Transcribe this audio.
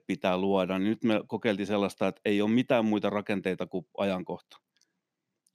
pitää luoda. Niin nyt me kokeiltiin sellaista, että ei ole mitään muita rakenteita kuin ajankohta.